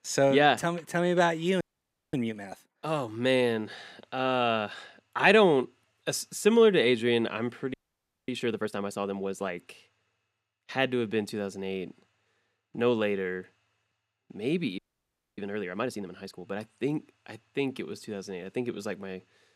so yeah, tell me tell me about you and mute math, oh man, uh, I don't uh, similar to Adrian, I'm pretty sure the first time I saw them was like had to have been two thousand eight, no later, maybe even earlier, I might have seen them in high school, but I think I think it was two thousand eight, I think it was like my